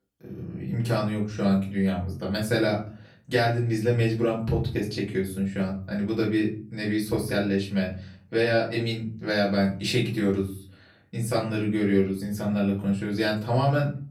e, imkanı yok şu anki dünyamızda. Mesela geldin bizle mecburen podcast çekiyorsun şu an. Hani bu da bir nevi sosyalleşme veya emin veya ben işe gidiyoruz, insanları görüyoruz, insanlarla konuşuyoruz. Yani tamamen